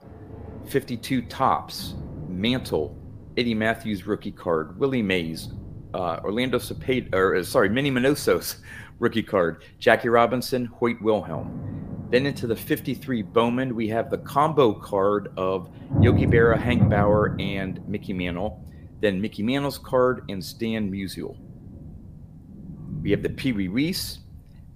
52 Tops, Mantle, Eddie Matthews rookie card, Willie Mays, uh, Orlando Sapate, or sorry, Minnie Minosos rookie card, Jackie Robinson, Hoyt Wilhelm. Then into the 53 Bowman, we have the combo card of yogi berra hank bauer and mickey mantle then mickey mantle's card and stan musial we have the pee wee reese